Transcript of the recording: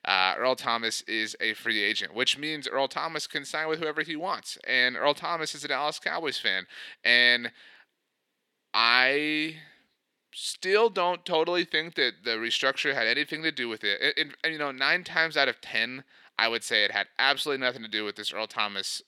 uh, Earl Thomas is a free agent, which means Earl Thomas can sign with whoever he wants. And Earl Thomas is an Dallas Cowboys fan, and I still don't totally think that the restructure had anything to do with it. And you know, nine times out of ten. I would say it had absolutely nothing to do with this Earl Thomas